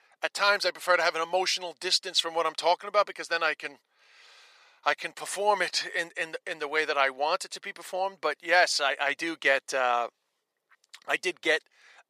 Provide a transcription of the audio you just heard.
At times, I prefer to have an emotional distance from what I'm talking about because then i can I can perform it in in in the way that I want it to be performed, but yes i I do get uh I did get